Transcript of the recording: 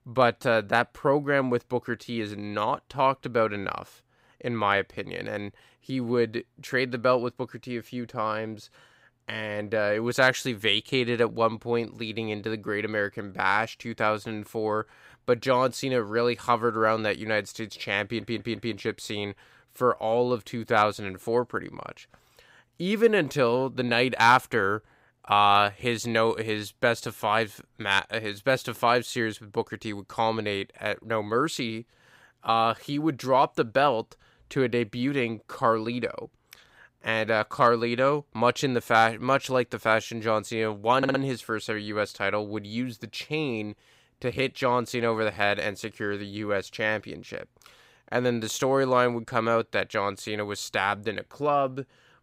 But uh, that program with Booker T is not talked about enough, in my opinion. And he would trade the belt with Booker T a few times. And uh, it was actually vacated at one point leading into the Great American Bash 2004. But John Cena really hovered around that United States championship scene for all of 2004 pretty much. Even until the night after uh, his no, his best of five, his best of five series with Booker T would culminate at No Mercy, uh, he would drop the belt to a debuting Carlito. And uh, Carlito, much in the much like the fashion, John Cena won his first ever U.S. title. Would use the chain to hit John Cena over the head and secure the U.S. championship. And then the storyline would come out that John Cena was stabbed in a club,